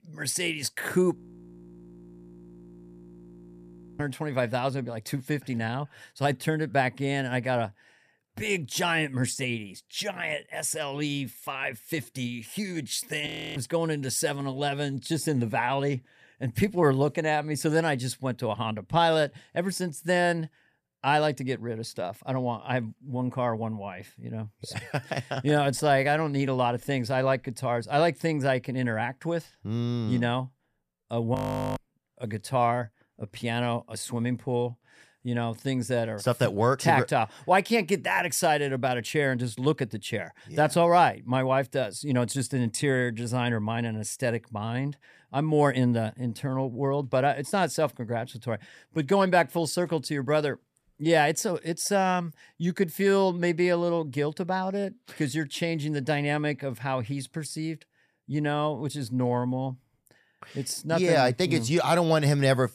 mercedes coupe 125000 it'd be like 250 now so i turned it back in and i got a big giant mercedes giant sle 550 huge thing was going into 7-eleven just in the valley and people were looking at me so then i just went to a honda pilot ever since then I like to get rid of stuff. I don't want. I have one car, one wife. You know, so, you know. It's like I don't need a lot of things. I like guitars. I like things I can interact with. Mm. You know, a woman, a guitar, a piano, a swimming pool. You know, things that are stuff that work. tactile. Your... Well, I can't get that excited about a chair and just look at the chair. Yeah. That's all right. My wife does. You know, it's just an interior designer mind, an aesthetic mind. I'm more in the internal world, but I, it's not self congratulatory. But going back full circle to your brother. Yeah, it's so. It's, um, you could feel maybe a little guilt about it because you're changing the dynamic of how he's perceived, you know, which is normal. It's not, yeah, I think it's you. I don't want him to ever,